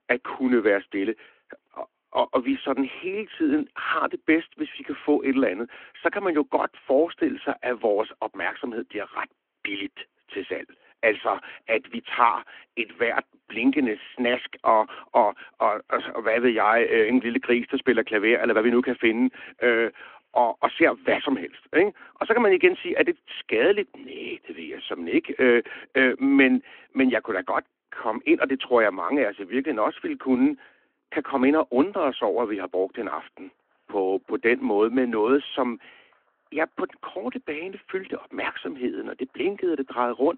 at kunne være stille. Og, og, og vi sådan hele tiden har det bedst, hvis vi kan få et eller andet. Så kan man jo godt forestille sig, at vores opmærksomhed bliver ret billigt til salg. Altså, at vi tager et hvert blinkende snask, og, og, og, og, og hvad ved jeg, en lille gris, der spiller klaver, eller hvad vi nu kan finde. Øh, og, og ser hvad som helst. Ikke? Og så kan man igen sige, er det skadeligt? Nej, det ved jeg som ikke. Øh, øh, men, men jeg kunne da godt komme ind, og det tror jeg mange af os i virkeligheden også ville kunne, kan komme ind og undre os over, at vi har brugt den aften på, på den måde med noget, som... Jeg ja, på den korte bane fyldte opmærksomheden, og det blinkede, og det drejede rundt,